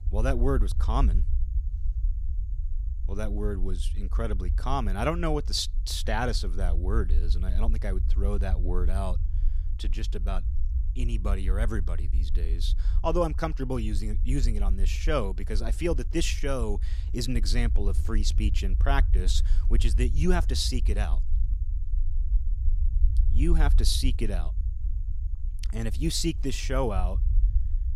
Well that word was common. Well, that word was incredibly common. I don't know what the st- status of that word is, and I, I don't think I would throw that word out to just about anybody or everybody these days. Although I'm comfortable using, using it on this show because I feel that this show is an example of free speech in practice, which is that you have to seek it out. You have to seek it out. And if you seek this show out,